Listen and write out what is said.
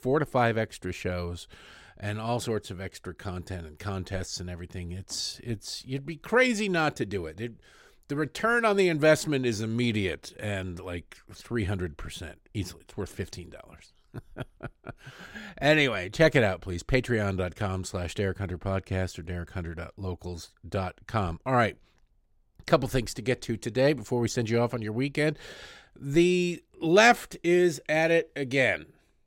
four to five extra shows, and all sorts of extra content and contests and everything. It's it's you'd be crazy not to do it. it the return on the investment is immediate and like three hundred percent easily. It's worth fifteen dollars. anyway, check it out, please. patreoncom slash Podcast or DerekHunterLocals.com. All right. Couple things to get to today before we send you off on your weekend. The left is at it again.